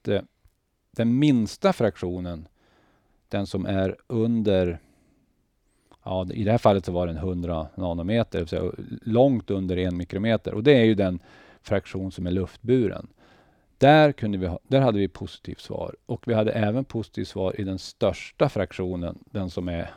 den minsta fraktionen, den som är under ja, i det här fallet så var den 100 nanometer, långt under en mikrometer. Och det är ju den fraktion som är luftburen. Där, kunde vi ha, där hade vi positivt svar. Och vi hade även positivt svar i den största fraktionen. Den som är